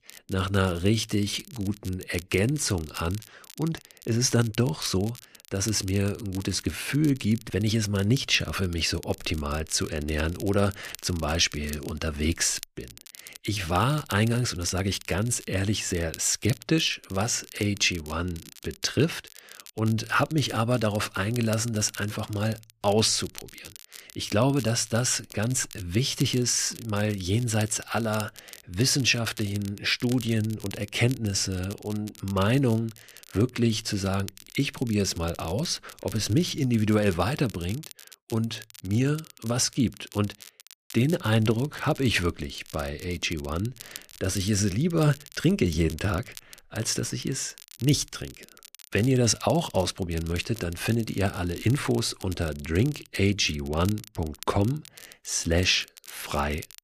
nach einer richtig guten Ergänzung an. Und es ist dann doch so, dass es mir ein gutes Gefühl gibt, wenn ich es mal nicht schaffe, mich so optimal zu ernähren oder zum Beispiel unterwegs. Ich war eingangs und das sage ich ganz ehrlich sehr skeptisch, was AG1 betrifft und habe mich aber darauf eingelassen, das einfach mal auszuprobieren. Ich glaube, dass das ganz wichtig ist, mal jenseits aller wissenschaftlichen Studien und Erkenntnisse und Meinungen wirklich zu sagen, ich probiere es mal aus, ob es mich individuell weiterbringt und mir was gibt und den Eindruck habe ich wirklich bei AG1, dass ich es lieber trinke jeden Tag, als dass ich es nicht trinke. Wenn ihr das auch ausprobieren möchtet, dann findet ihr alle Infos unter drinkag1.com slash frei